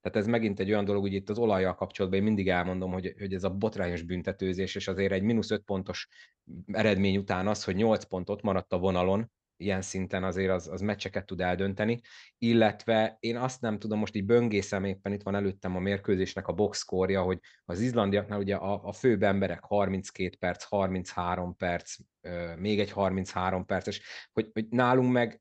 Tehát ez megint egy olyan dolog, hogy itt az olajjal kapcsolatban én mindig elmondom, hogy, hogy ez a botrányos büntetőzés, és azért egy mínusz 5 pontos eredmény után az, hogy nyolc pontot maradt a vonalon, ilyen szinten azért az, az meccseket tud eldönteni, illetve én azt nem tudom, most így böngészem éppen, itt van előttem a mérkőzésnek a box hogy az izlandiaknál ugye a, a, főbb emberek 32 perc, 33 perc, euh, még egy 33 perc, és hogy, hogy nálunk meg